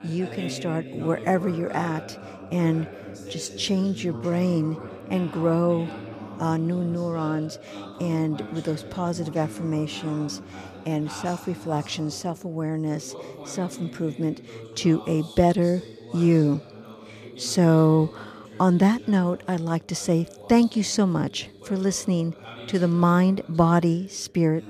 You can start wherever you're at and just change your brain and grow. Uh, new neurons and with those positive affirmations and self reflection, self awareness, self improvement to a better you. So, on that note, I'd like to say thank you so much for listening to the Mind Body Spirit